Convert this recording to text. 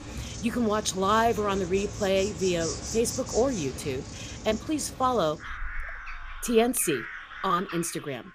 you can watch live or on the replay via facebook or youtube. and please follow tnc on instagram.